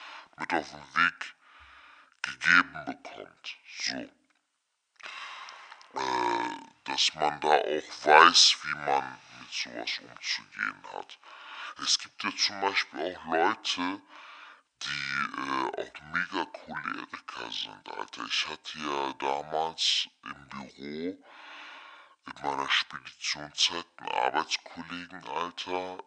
mit auf dem Weg gegeben bekommt. So. Äh, dass man da auch weiß, wie man mit sowas umzugehen hat. Es gibt ja zum Beispiel auch Leute, die äh, auch mega Choleriker sind, Alter. Ich hatte ja damals im Büro in meiner Speditionszeit einen Arbeitskollegen, Alter,